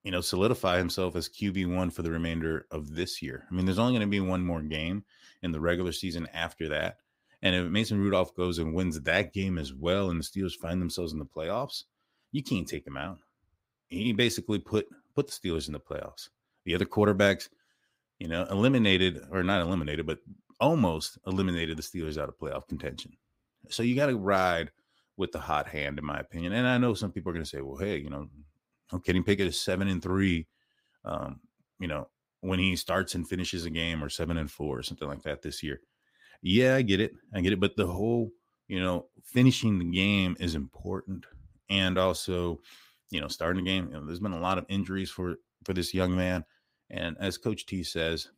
you know solidify himself as QB1 for the remainder of this year. I mean there's only going to be one more game in the regular season after that. And if Mason Rudolph goes and wins that game as well and the Steelers find themselves in the playoffs, you can't take them out. He basically put put the Steelers in the playoffs. The other quarterbacks, you know, eliminated or not eliminated but almost eliminated the Steelers out of playoff contention. So you got to ride with the hot hand in my opinion. And I know some people are going to say, "Well, hey, you know, i oh, he pick it a 7 and 3 um you know when he starts and finishes a game or 7 and 4 or something like that this year. Yeah, I get it. I get it, but the whole, you know, finishing the game is important and also, you know, starting the game. You know, there's been a lot of injuries for for this young man and as coach T says,